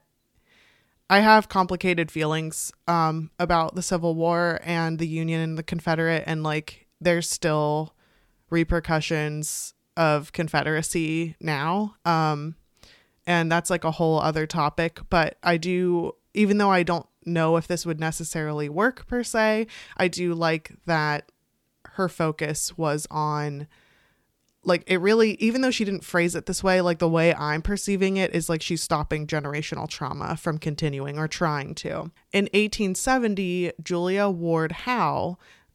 I have complicated feelings um, about the Civil War and the Union and the Confederate, and like there's still repercussions of Confederacy now. Um, and that's like a whole other topic. But I do, even though I don't know if this would necessarily work per se, I do like that her focus was on. Like it really, even though she didn't phrase it this way, like the way I'm perceiving it is like she's stopping generational trauma from continuing or trying to. In 1870, Julia Ward Howe